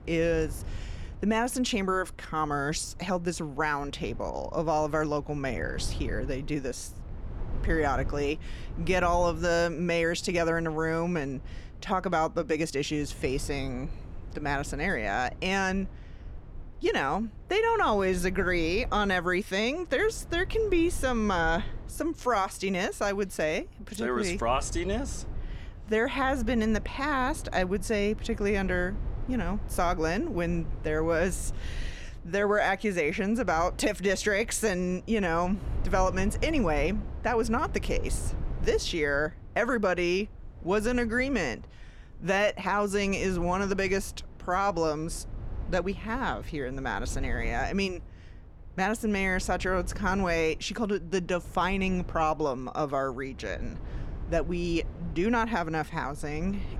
is the Madison Chamber of Commerce held this roundtable of all of our local mayors here. They do this periodically, get all of the mayors together in a room and talk about the biggest issues facing the Madison area. And you know, they don't always agree on everything. There's there can be some uh some frostiness, I would say. There was frostiness? There has been in the past, I would say, particularly under, you know, Soglin, when there was there were accusations about TIF districts and, you know, developments. Anyway, that was not the case. This year, everybody was in agreement that housing is one of the biggest problems. That we have here in the Madison area. I mean, Madison Mayor Satcher Oates Conway she called it the defining problem of our region that we do not have enough housing